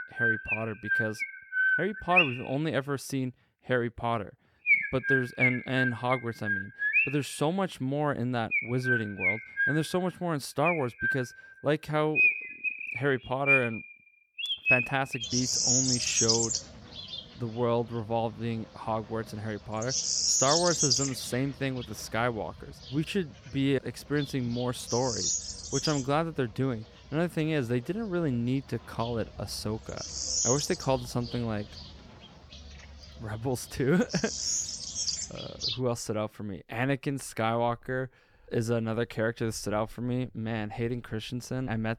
Harry Potter because Harry Potter we've only ever seen Harry Potter but there's and and Hogwarts I mean but there's so much more in that wizarding world and there's so much more in Star Wars because like how Harry Potter and Fantastic Beasts only showed the world revolving Hogwarts and Harry Potter Star Wars has done the same thing with the Skywalkers we should be experiencing more stories which I'm glad that they're doing another thing is they didn't really need to call it Ahsoka I wish they called it something like Rebels 2. uh, who else stood out for me? Anakin Skywalker is another character that stood out for me. Man, Hayden Christensen. I met